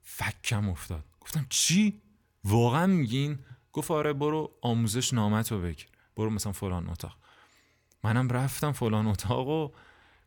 فکم افتاد گفتم چی؟ واقعا میگین؟ گفت آره برو آموزش نامت رو بگیر برو مثلا فلان اتاق. منم رفتم فلان اتاق و